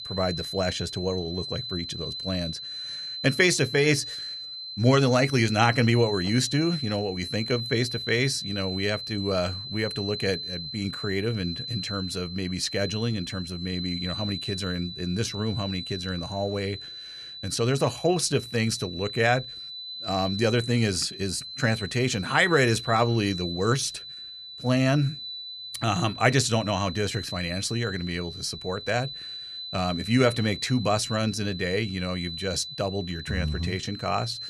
provide the flesh as to what it will look like for each of those plans, and face to face. More than likely is not going to be what we're used to. You know what we think of face to face. You know we have to uh, we have to look at, at being creative in, in terms of maybe scheduling, in terms of maybe you know how many kids are in, in this room, how many kids are in the hallway, and so there's a host of things to look at. Um, the other thing is is transportation. Hybrid is probably the worst plan. Um, I just don't know how districts financially are going to be able to support that. Um, if you have to make two bus runs in a day, you know you've just doubled your transportation mm-hmm. costs.